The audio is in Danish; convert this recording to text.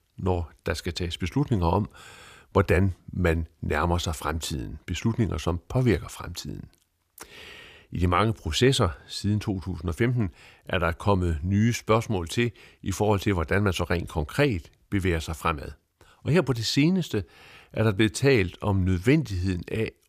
når der skal tages beslutninger om, hvordan man nærmer sig fremtiden. Beslutninger, som påvirker fremtiden. I de mange processer siden 2015 er der kommet nye spørgsmål til i forhold til, hvordan man så rent konkret bevæger sig fremad. Og her på det seneste er der blevet talt om nødvendigheden af